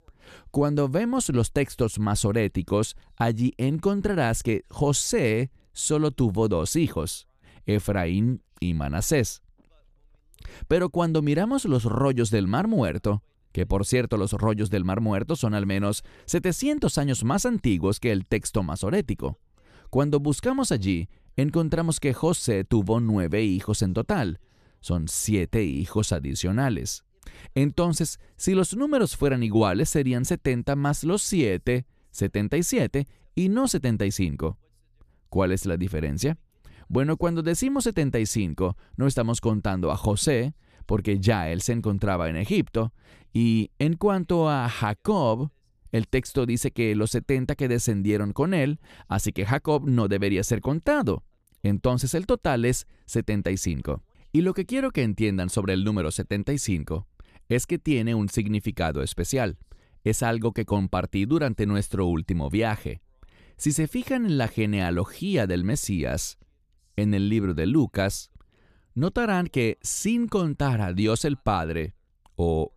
cuando vemos los textos masoréticos, allí encontrarás que José solo tuvo dos hijos, Efraín y Manasés. Pero cuando miramos los rollos del mar muerto, que por cierto los rollos del mar muerto son al menos 700 años más antiguos que el texto masorético, cuando buscamos allí encontramos que José tuvo nueve hijos en total, son siete hijos adicionales. Entonces, si los números fueran iguales serían 70 más los siete, 77 y no 75. ¿Cuál es la diferencia? Bueno, cuando decimos 75, no estamos contando a José, porque ya él se encontraba en Egipto, y en cuanto a Jacob, el texto dice que los 70 que descendieron con él, así que Jacob no debería ser contado, entonces el total es 75. Y lo que quiero que entiendan sobre el número 75 es que tiene un significado especial. Es algo que compartí durante nuestro último viaje. Si se fijan en la genealogía del Mesías, en el libro de Lucas, notarán que sin contar a Dios el Padre o